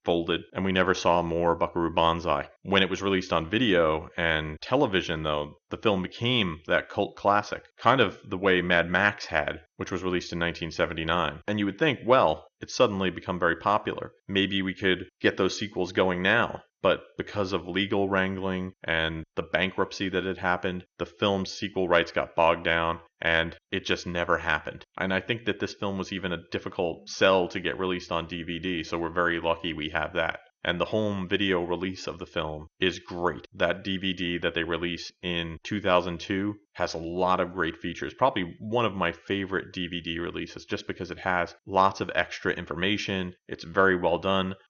folded, and we never saw more Buckaroo Banzai. When it was released on video and television, though, the film became that cult classic, kind of the way Mad Max had, which was released in 1979. And you would think, well, it's suddenly become very popular. Maybe we could get those sequels going now. But because of legal wrangling and the bankruptcy that had happened, the film's sequel rights got bogged down. And it just never happened. And I think that this film was even a difficult sell to get released on DVD, so we're very lucky we have that. And the home video release of the film is great. That DVD that they released in 2002 has a lot of great features. Probably one of my favorite DVD releases just because it has lots of extra information. It's very well done,